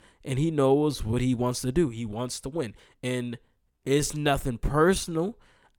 and he knows what he wants to do he wants to win and it's nothing personal